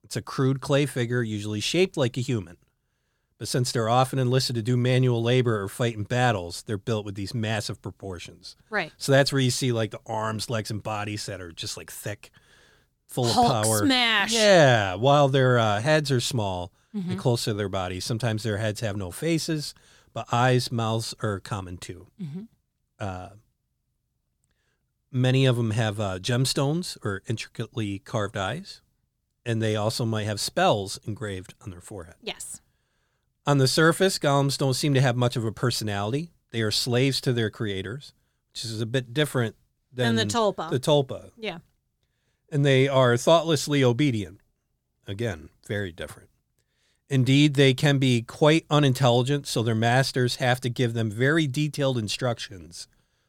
it's a crude clay figure usually shaped like a human but since they're often enlisted to do manual labor or fight in battles, they're built with these massive proportions. Right. So that's where you see like the arms, legs, and bodies that are just like thick, full Hulk of power. smash. Yeah. While their uh, heads are small mm-hmm. and close to their bodies, sometimes their heads have no faces, but eyes, mouths are common too. Mm-hmm. Uh, many of them have uh, gemstones or intricately carved eyes, and they also might have spells engraved on their forehead. Yes. On the surface, golems don't seem to have much of a personality. They are slaves to their creators, which is a bit different than and the Tolpa. The yeah. And they are thoughtlessly obedient. Again, very different. Indeed, they can be quite unintelligent, so their masters have to give them very detailed instructions